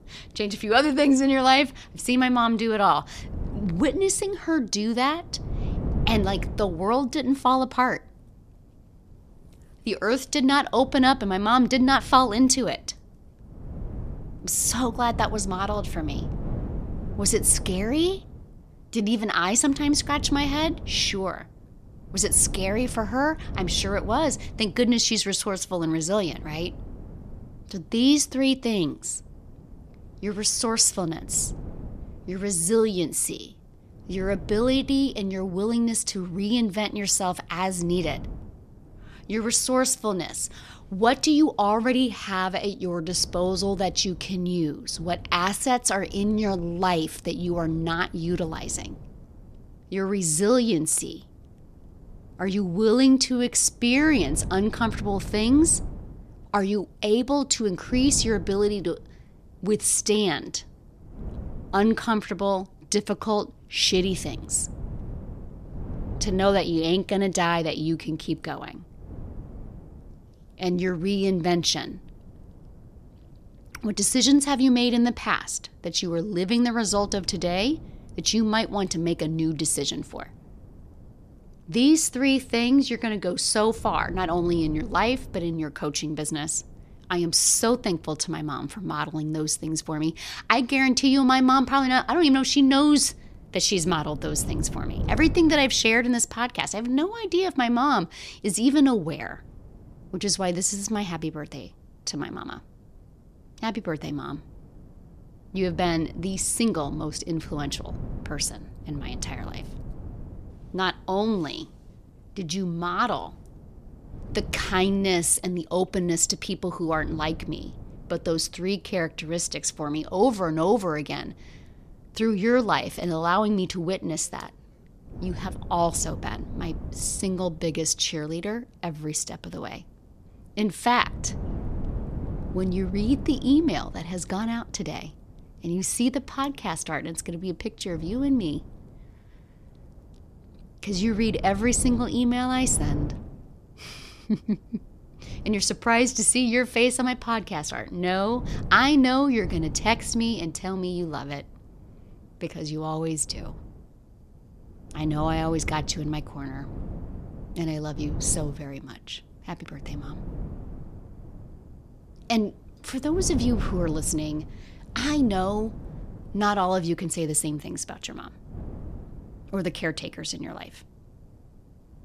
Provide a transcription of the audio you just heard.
change a few other things in your life. I've seen my mom do it all. Witnessing her do that and like the world didn't fall apart, the earth did not open up, and my mom did not fall into it. I'm so glad that was modeled for me. Was it scary? Didn't even I sometimes scratch my head? Sure. Was it scary for her? I'm sure it was. Thank goodness she's resourceful and resilient, right? So, these three things your resourcefulness, your resiliency, your ability, and your willingness to reinvent yourself as needed. Your resourcefulness. What do you already have at your disposal that you can use? What assets are in your life that you are not utilizing? Your resiliency. Are you willing to experience uncomfortable things? Are you able to increase your ability to withstand uncomfortable, difficult, shitty things? To know that you ain't going to die, that you can keep going and your reinvention what decisions have you made in the past that you are living the result of today that you might want to make a new decision for these three things you're going to go so far not only in your life but in your coaching business i am so thankful to my mom for modeling those things for me i guarantee you my mom probably not i don't even know if she knows that she's modeled those things for me everything that i've shared in this podcast i have no idea if my mom is even aware which is why this is my happy birthday to my mama. Happy birthday, mom. You have been the single most influential person in my entire life. Not only did you model the kindness and the openness to people who aren't like me, but those three characteristics for me over and over again through your life and allowing me to witness that. You have also been my single biggest cheerleader every step of the way. In fact, when you read the email that has gone out today and you see the podcast art, and it's going to be a picture of you and me, because you read every single email I send, and you're surprised to see your face on my podcast art. No, I know you're going to text me and tell me you love it because you always do. I know I always got you in my corner, and I love you so very much. Happy birthday, mom. And for those of you who are listening, I know not all of you can say the same things about your mom or the caretakers in your life.